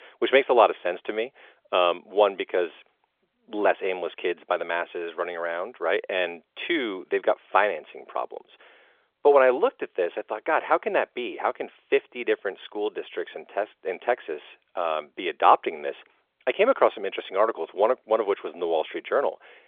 which makes a lot of sense to me. Um, one, because less aimless kids by the masses running around, right, and two, they've got financing problems. But when I looked at this, I thought, God, how can that be? How can fifty different school districts in te- in Texas um, be adopting this? I came across some interesting articles. One of, one of which was in the Wall Street Journal,